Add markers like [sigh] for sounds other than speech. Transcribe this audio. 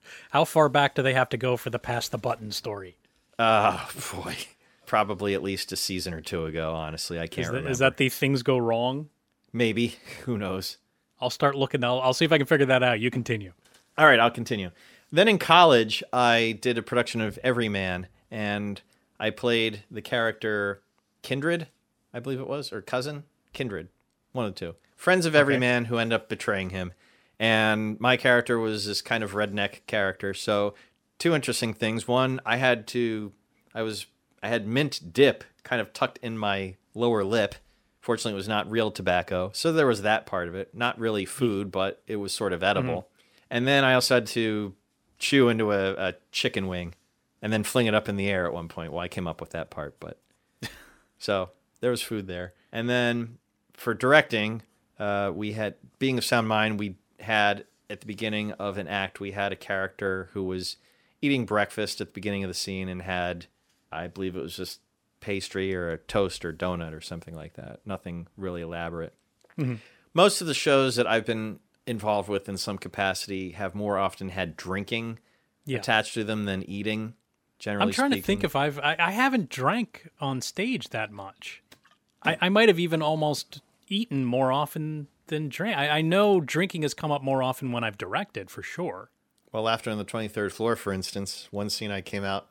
How far back do they have to go for the pass the button story? Oh, uh, boy. Probably at least a season or two ago, honestly. I can't is that, remember. Is that the things go wrong? Maybe. [laughs] Who knows? I'll start looking. I'll, I'll see if I can figure that out. You continue. All right, I'll continue. Then in college, I did a production of Everyman, and I played the character Kindred, I believe it was, or cousin Kindred, one of the two friends of okay. Everyman who end up betraying him. And my character was this kind of redneck character. So two interesting things: one, I had to, I was, I had mint dip kind of tucked in my lower lip. Fortunately, it was not real tobacco, so there was that part of it, not really food, but it was sort of edible. Mm-hmm. And then I also had to chew into a, a chicken wing and then fling it up in the air at one point. Well, I came up with that part, but [laughs] so there was food there. And then for directing, uh, we had, being of sound mind, we had at the beginning of an act, we had a character who was eating breakfast at the beginning of the scene and had, I believe it was just pastry or a toast or donut or something like that. Nothing really elaborate. Mm-hmm. Most of the shows that I've been. Involved with in some capacity have more often had drinking yeah. attached to them than eating. Generally I'm trying speaking. to think if I've I, I haven't drank on stage that much. The, I, I might have even almost eaten more often than drank. I, I know drinking has come up more often when I've directed for sure. Well, after on the 23rd floor, for instance, one scene I came out